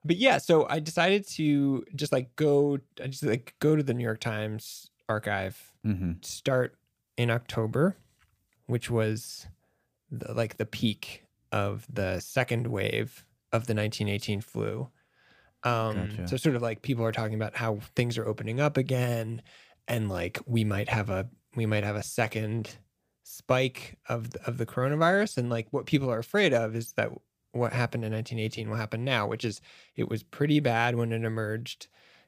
But yeah, so I decided to just like go, I just like go to the New York Times archive, Mm -hmm. start in October, which was like the peak of the second wave of the 1918 flu um gotcha. so sort of like people are talking about how things are opening up again and like we might have a we might have a second spike of the, of the coronavirus and like what people are afraid of is that what happened in 1918 will happen now which is it was pretty bad when it emerged